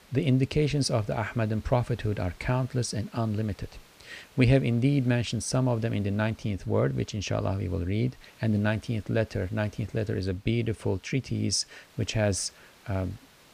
the indications of the Ahmadan prophethood are countless and unlimited. We have indeed mentioned some of them in the 19th word, which inshallah we will read, and the 19th letter. The 19th letter is a beautiful treatise which has